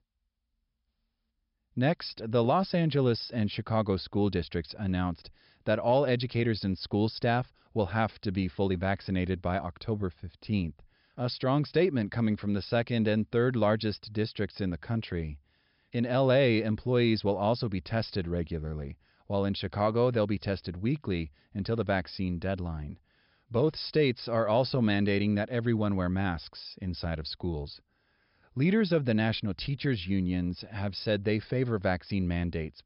Next, the Los Angeles and Chicago school districts announced that all educators and school staff will have to be fully vaccinated by October 15th, a strong statement coming from the second and third largest districts in the country. In LA, employees will also be tested regularly, while in Chicago, they'll be tested weekly until the vaccine deadline. Both states are also mandating that everyone wear masks inside of schools. Leaders of the national teachers' unions have said they favor vaccine mandates,